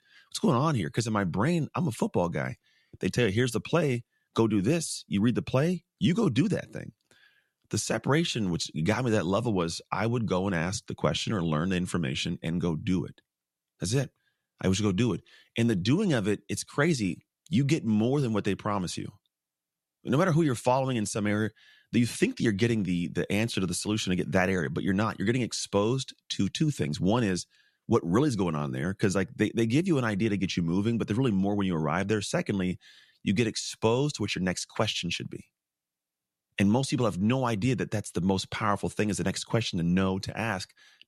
what's going on here? Because in my brain, I'm a football guy. They tell you, here's the play, go do this. You read the play, you go do that thing. The separation which got me that level was I would go and ask the question or learn the information and go do it. That's it, I would go do it. And the doing of it, it's crazy. You get more than what they promise you. No matter who you're following in some area, that you think that you're getting the, the answer to the solution to get that area, but you're not. You're getting exposed to two things. One is what really is going on there, because like they they give you an idea to get you moving, but there's really more when you arrive there. Secondly, you get exposed to what your next question should be. And most people have no idea that that's the most powerful thing is the next question to know to ask